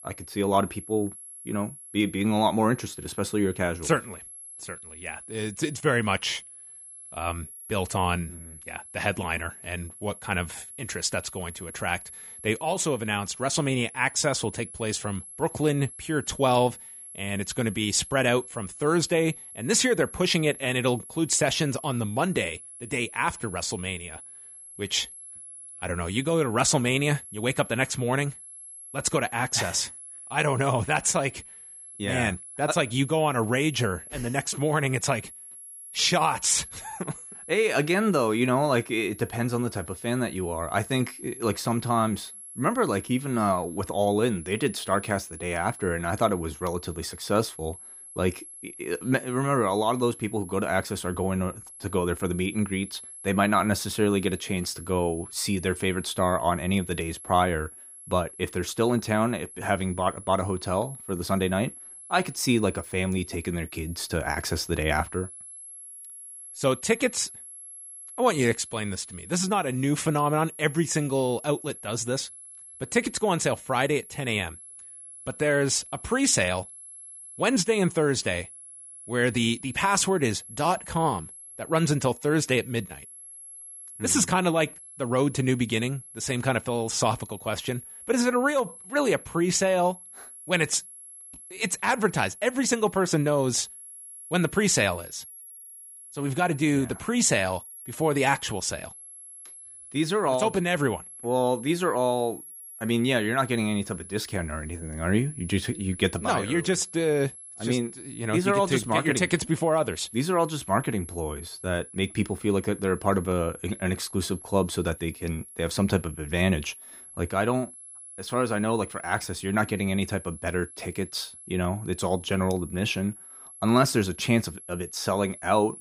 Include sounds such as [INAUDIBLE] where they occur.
I could see a lot of people, you know, be being a lot more interested, especially your casual. Certainly, certainly, yeah. It's it's very much. Um, built on, yeah, the headliner and what kind of interest that's going to attract. They also have announced WrestleMania Access will take place from Brooklyn Pier 12, and it's going to be spread out from Thursday. And this year they're pushing it, and it'll include sessions on the Monday, the day after WrestleMania, which I don't know. You go to WrestleMania, you wake up the next morning, let's go to Access. [SIGHS] I don't know. That's like, yeah. man, that's I- like you go on a Rager, and the next morning it's like, Shots, [LAUGHS] hey, again, though, you know, like it depends on the type of fan that you are. I think like sometimes, remember like even uh with all in, they did starcast the day after, and I thought it was relatively successful, like remember a lot of those people who go to access are going to go there for the meet and greets. They might not necessarily get a chance to go see their favorite star on any of the days prior, but if they're still in town if having bought bought a hotel for the Sunday night, I could see like a family taking their kids to access the day after. So tickets I want you to explain this to me. This is not a new phenomenon. Every single outlet does this. But tickets go on sale Friday at ten AM. But there's a pre sale Wednesday and Thursday where the, the password is com that runs until Thursday at midnight. Mm-hmm. This is kind of like the road to new beginning, the same kind of philosophical question. But is it a real really a pre sale when it's it's advertised? Every single person knows when the pre sale is. So we've got to do yeah. the pre sale before the actual sale. These are all it's open to everyone. Well, these are all I mean, yeah, you're not getting any type of discount or anything, are you? You just you get the buyer. No, you're just uh, I just, mean just, you know These you are get all to just marketing your tickets before others. These are all just marketing ploys that make people feel like they're a part of a an exclusive club so that they can they have some type of advantage. Like I don't as far as I know, like for access, you're not getting any type of better tickets, you know, it's all general admission unless there's a chance of, of it selling out.